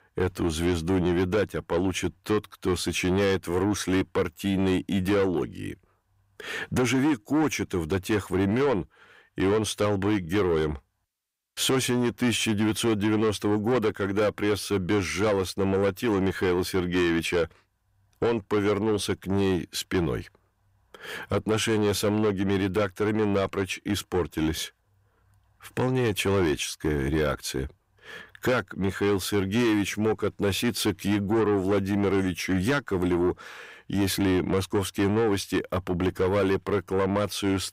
Эту звезду не видать, а получит тот, кто сочиняет в русле партийной идеологии. Доживи Кочетов до тех времен, и он стал бы героем. С осени 1990 года, когда пресса безжалостно молотила Михаила Сергеевича, он повернулся к ней спиной. Отношения со многими редакторами напрочь испортились. Вполне человеческая реакция как Михаил Сергеевич мог относиться к Егору Владимировичу Яковлеву, если московские новости опубликовали прокламацию с